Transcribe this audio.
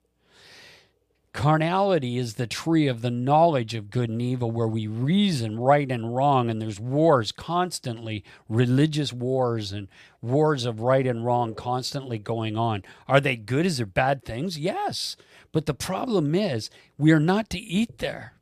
Carnality is the tree of the knowledge of good and evil, where we reason right and wrong, and there's wars constantly religious wars and wars of right and wrong constantly going on. Are they good? Is there bad things? Yes. But the problem is, we are not to eat there.